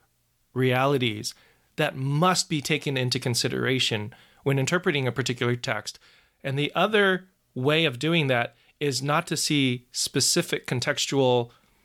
realities that must be taken into consideration. When interpreting a particular text, and the other way of doing that is not to see specific contextual